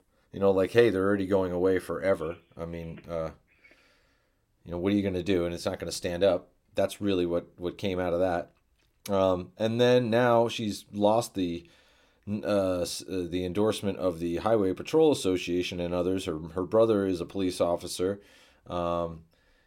you know like hey they're already going away forever. I mean uh, you know what are you going to do and it's not going to stand up. That's really what what came out of that. Um, and then now she's lost the uh, the endorsement of the Highway Patrol Association and others. Her her brother is a police officer. Um,